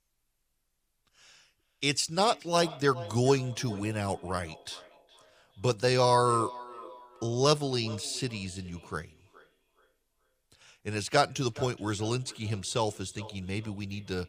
It's not like they're going to win outright. But they are leveling cities in Ukraine. And it's gotten to the point where Zelensky himself is thinking maybe we need to